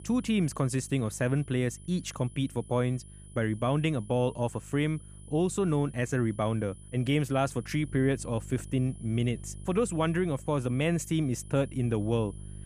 Two teams consisting of seven players each compete for points by rebounding a ball off a frame, also known as a rebounder. And games last for three periods of fifteen minutes. For those wondering, of course, the men's team is third in the world.